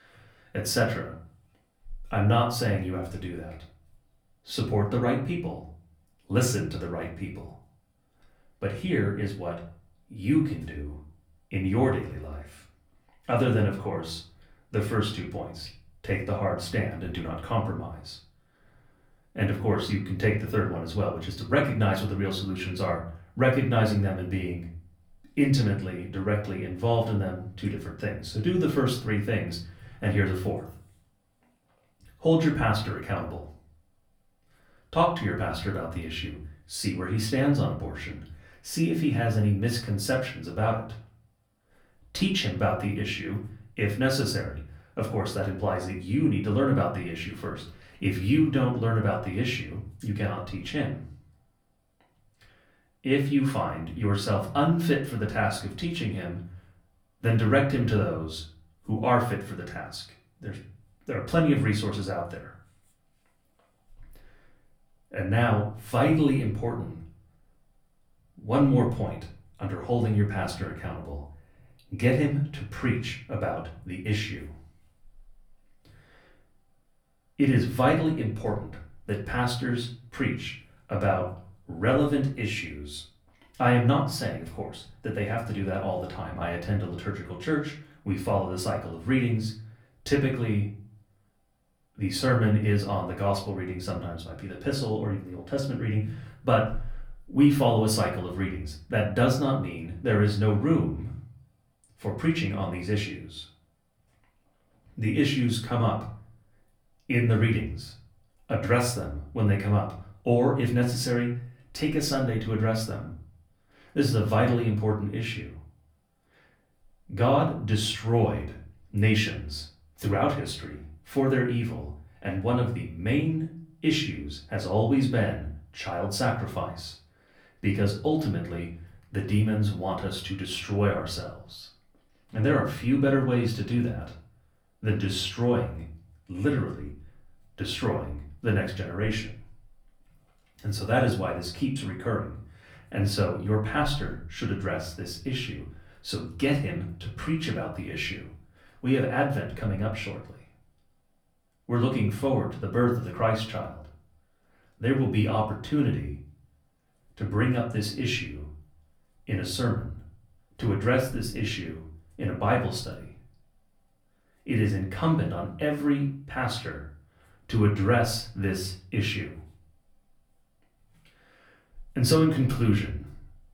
etc. I'm not saying you have to do that. Support the right people. Listen to the right people. But here is what you can do in your daily life. Other than, of course, the first two points take the hard stand and do not compromise. And of course, you can take the third one as well, which is to recognize what the real solutions are, recognizing them and being intimately, directly involved in them, two different things. So do the first three things, and here's a fourth hold your pastor accountable. Talk to your pastor about the issue, see where he stands on abortion, see if he has any misconceptions about it. Teach him about the issue, if necessary. Of course, that implies that you need to learn about the issue first. If you don't learn about the issue, you cannot teach him. If you find yourself unfit for the task of teaching him, then direct him to those who are fit for the task. There's, there are plenty of resources out there. And now, vitally important one more point under holding your pastor accountable get him to preach about the issue. It is vitally important that pastors preach about relevant issues. I am not saying, of course, that they have to do that all the time. I attend a liturgical church. We follow the cycle of readings. Typically, the sermon is on the gospel reading, sometimes it might be the epistle or even the Old Testament reading, but we follow a cycle of readings. That does not mean there is no room for preaching on these issues. The issues come up in the readings, address them when they come up, or if necessary, take a Sunday to address them. This is a vitally important issue. God destroyed nations throughout history for their evil, and one of the main issues has always been child sacrifice, because ultimately the demons want us to destroy ourselves. And there are few better ways to do that than destroying. Literally destroying the next generation. And so that is why this keeps recurring. And so your pastor should address this issue. So get him to preach about the issue. We have Advent coming up shortly. We're looking forward to the birth of the Christ child. There will be opportunity to bring up this issue in a sermon, to address this issue in a Bible study. It is incumbent on every pastor to address this issue and so in conclusion